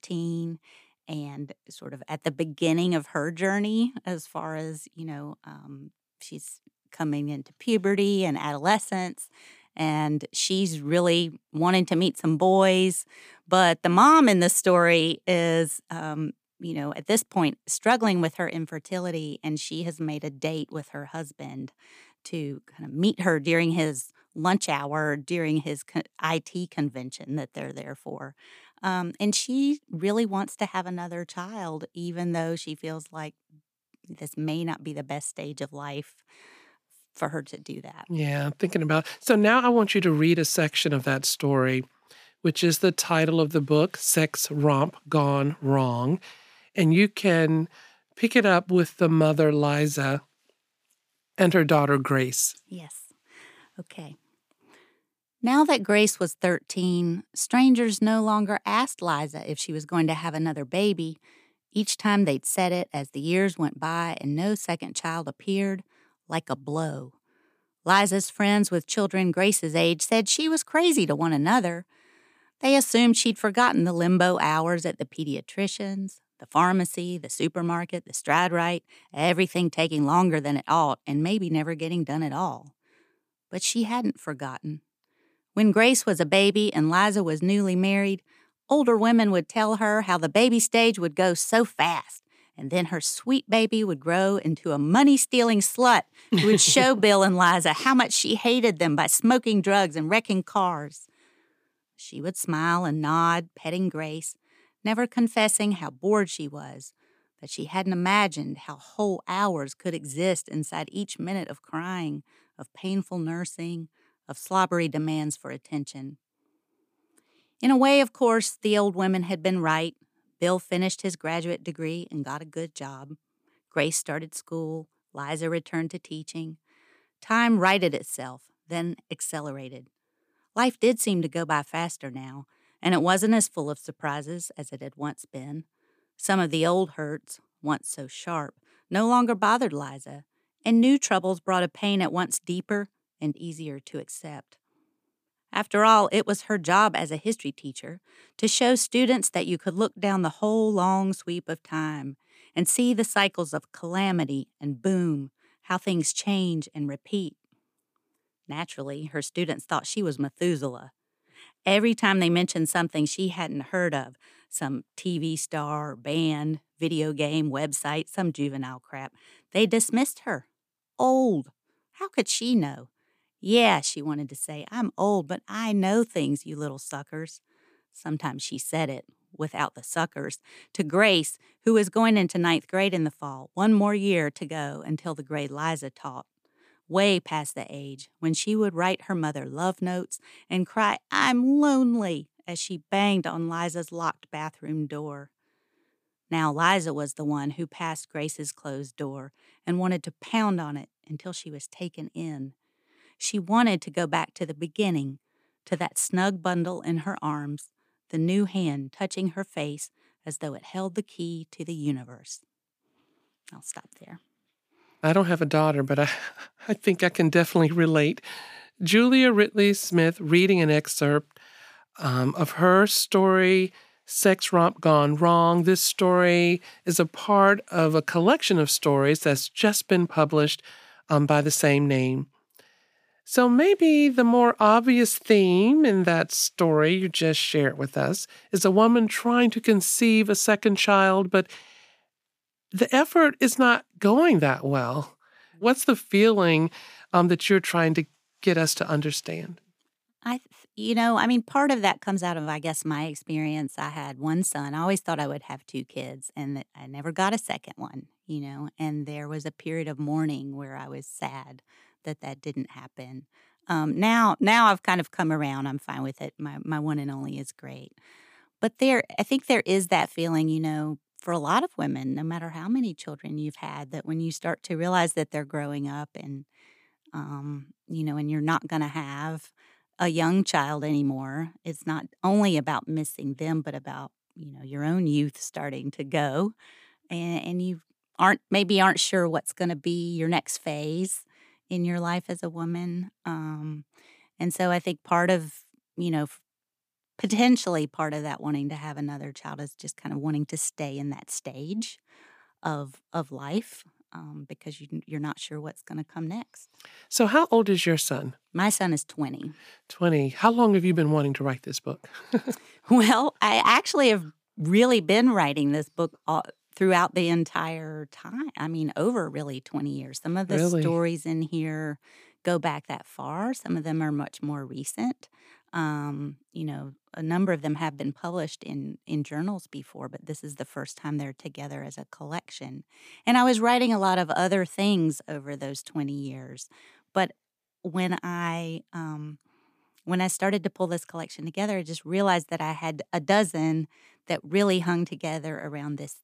And sort of at the beginning of her journey, as far as you know, um, she's coming into puberty and adolescence, and she's really wanting to meet some boys. But the mom in the story is, um, you know, at this point struggling with her infertility, and she has made a date with her husband to kind of meet her during his lunch hour during his IT convention that they're there for. Um, and she really wants to have another child even though she feels like this may not be the best stage of life for her to do that yeah thinking about it. so now i want you to read a section of that story which is the title of the book sex romp gone wrong and you can pick it up with the mother liza and her daughter grace yes okay now that Grace was thirteen, strangers no longer asked Liza if she was going to have another baby. Each time they'd said it as the years went by and no second child appeared, like a blow. Liza's friends with children Grace's age said she was crazy to one another. They assumed she'd forgotten the limbo hours at the pediatricians, the pharmacy, the supermarket, the stride right, everything taking longer than it ought, and maybe never getting done at all. But she hadn't forgotten. When Grace was a baby and Liza was newly married, older women would tell her how the baby stage would go so fast, and then her sweet baby would grow into a money stealing slut who would show Bill and Liza how much she hated them by smoking drugs and wrecking cars. She would smile and nod, petting Grace, never confessing how bored she was, that she hadn't imagined how whole hours could exist inside each minute of crying, of painful nursing. Of slobbery demands for attention. In a way, of course, the old women had been right. Bill finished his graduate degree and got a good job. Grace started school. Liza returned to teaching. Time righted itself, then accelerated. Life did seem to go by faster now, and it wasn't as full of surprises as it had once been. Some of the old hurts, once so sharp, no longer bothered Liza, and new troubles brought a pain at once deeper. And easier to accept. After all, it was her job as a history teacher to show students that you could look down the whole long sweep of time and see the cycles of calamity and boom, how things change and repeat. Naturally, her students thought she was Methuselah. Every time they mentioned something she hadn't heard of some TV star, band, video game, website, some juvenile crap they dismissed her. Old. How could she know? Yeah, she wanted to say, I'm old, but I know things, you little suckers. Sometimes she said it without the suckers to Grace, who was going into ninth grade in the fall, one more year to go until the grade Liza taught, way past the age when she would write her mother love notes and cry, I'm lonely, as she banged on Liza's locked bathroom door. Now, Liza was the one who passed Grace's closed door and wanted to pound on it until she was taken in. She wanted to go back to the beginning, to that snug bundle in her arms, the new hand touching her face as though it held the key to the universe. I'll stop there. I don't have a daughter, but I, I think I can definitely relate. Julia Ridley Smith reading an excerpt um, of her story, Sex Romp Gone Wrong. This story is a part of a collection of stories that's just been published um, by the same name so maybe the more obvious theme in that story you just shared with us is a woman trying to conceive a second child but the effort is not going that well what's the feeling um, that you're trying to get us to understand i you know i mean part of that comes out of i guess my experience i had one son i always thought i would have two kids and i never got a second one you know and there was a period of mourning where i was sad that that didn't happen. Um, now, now I've kind of come around. I'm fine with it. My my one and only is great. But there, I think there is that feeling, you know, for a lot of women, no matter how many children you've had, that when you start to realize that they're growing up, and um, you know, and you're not going to have a young child anymore, it's not only about missing them, but about you know your own youth starting to go, and, and you aren't maybe aren't sure what's going to be your next phase. In your life as a woman um, and so i think part of you know potentially part of that wanting to have another child is just kind of wanting to stay in that stage of of life um, because you, you're not sure what's going to come next so how old is your son my son is 20 20 how long have you been wanting to write this book well i actually have really been writing this book all Throughout the entire time, I mean, over really twenty years, some of the really? stories in here go back that far. Some of them are much more recent. Um, you know, a number of them have been published in in journals before, but this is the first time they're together as a collection. And I was writing a lot of other things over those twenty years, but when I um, when I started to pull this collection together, I just realized that I had a dozen that really hung together around this